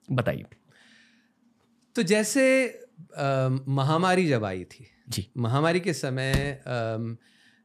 बताइए तो जैसे आ, महामारी जब आई थी जी महामारी के समय आ,